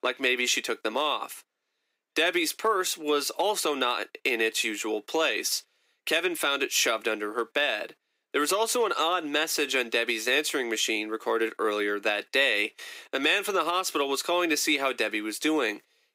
like maybe she took them off. Debbie's purse was also not in its usual place. Kevin found it shoved under her bed. There was also an odd message on Debbie's answering machine recorded earlier that day. A man from the hospital was calling to see how Debbie was doing.